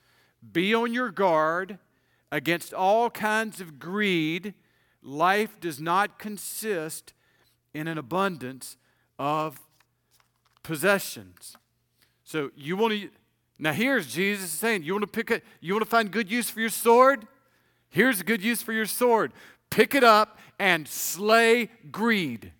Be on your guard against all kinds of greed. Life does not consist in an abundance of possessions. So, you want to, now here's Jesus saying, you want to pick up, you want to find good use for your sword? Here's a good use for your sword. Pick it up and slay greed.